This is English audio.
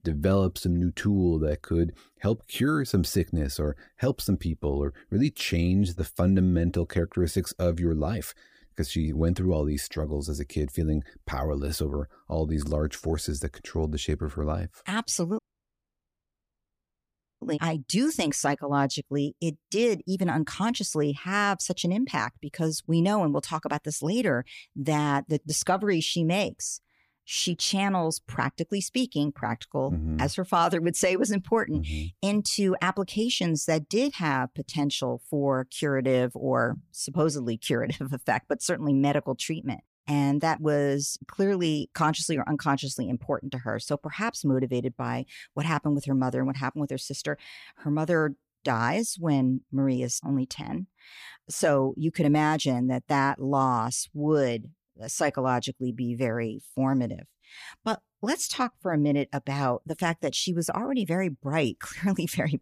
develop some new tool that could help cure some sickness or help some people or really change the fundamental characteristics of your life. Because she went through all these struggles as a kid, feeling powerless over all these large forces that controlled the shape of her life. Absolutely. I do think psychologically, it did even unconsciously have such an impact because we know, and we'll talk about this later, that the discovery she makes, she channels practically speaking, practical, mm-hmm. as her father would say was important, mm-hmm. into applications that did have potential for curative or supposedly curative effect, but certainly medical treatment. And that was clearly consciously or unconsciously important to her. So perhaps motivated by what happened with her mother and what happened with her sister. Her mother dies when Marie is only 10. So you could imagine that that loss would psychologically be very formative. But let's talk for a minute about the fact that she was already very bright, clearly very